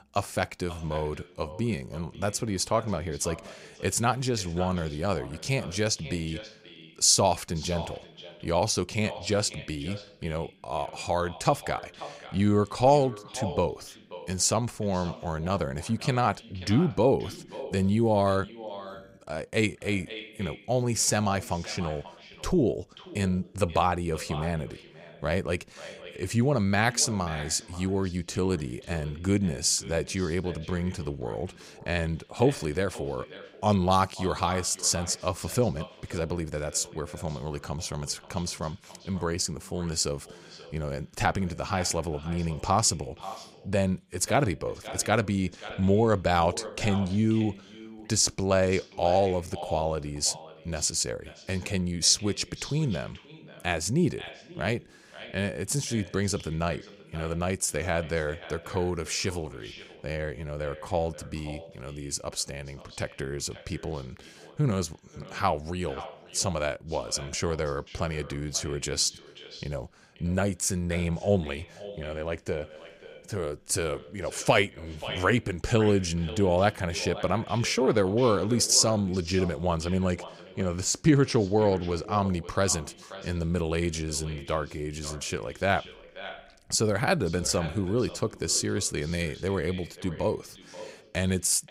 effective mode of being and that's what he's talking about here it's like it's not just one or the other you can't just be soft and gentle you also can't just be you know a hard tough guy you're called to both in some form or another and if you cannot do both then you are a a you know only semi-functional Tool in the body of humanity, right? Like, if you want to maximize your utility and goodness that you're able to bring to the world, and hopefully, therefore, unlock your highest sense of fulfillment, because I believe that that's where fulfillment really comes from it comes from embracing the fullness of, you know, and tapping into the highest level of meaning possible, then it's got to be both. It's got to be more about can you display all of the qualities. Necessary and can you switch between them as needed, right? And it's interesting. It brings up the knight. You know, the knights they had their their code of chivalry. They are you know they are called to be you know these upstanding protectors of people. And who knows how real some of that was? I'm sure there are plenty of dudes who are just you know knights in name only. You know they like to to to you know fight and rape and pillage and do all that kind of shit. But I'm, I'm sure there were at least some legitimate ones. I mean like you know the spiritual world was omnipresent in the middle ages and the dark ages and shit like that so there had to have been some who really took this seriously and they they were able to do both and it's